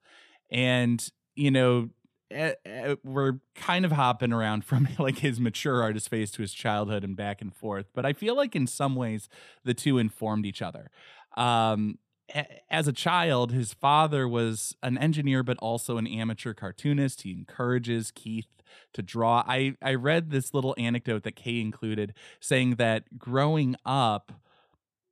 And you know, it, it, we're kind of hopping around from like his mature artist face to his childhood and back and forth. But I feel like in some ways the two informed each other. Um, as a child his father was an engineer but also an amateur cartoonist he encourages keith to draw I, I read this little anecdote that kay included saying that growing up